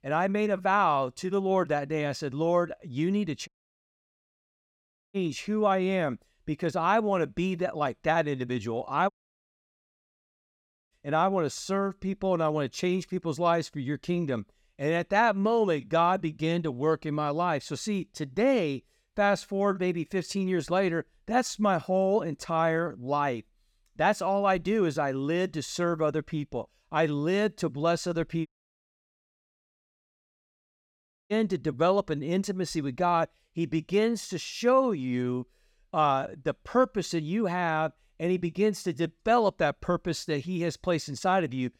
And I made a vow to the Lord that day. I said, Lord, you need to change change who I am because I want to be that like that individual. I and I want to serve people and I want to change people's lives for your kingdom. And at that moment, God began to work in my life. So see, today, fast forward maybe 15 years later, that's my whole entire life. That's all I do is I live to serve other people. I live to bless other people. begin to develop an intimacy with God, He begins to show you uh, the purpose that you have, and He begins to develop that purpose that He has placed inside of you.